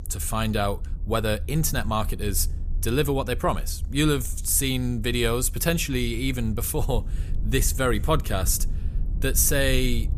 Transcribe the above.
to find out whether internet marketers Deliver what they promise. You'll have seen videos, potentially even before this very podcast, that say,